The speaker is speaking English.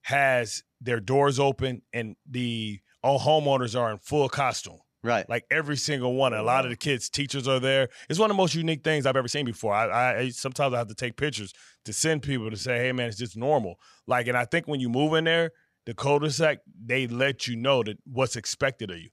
has their doors open and the all homeowners are in full costume. Right. Like every single one. And a lot of the kids, teachers are there. It's one of the most unique things I've ever seen before. I I sometimes I have to take pictures to send people to say, hey man, it's just normal. Like and I think when you move in there, the cul-de-sac, they let you know that what's expected of you.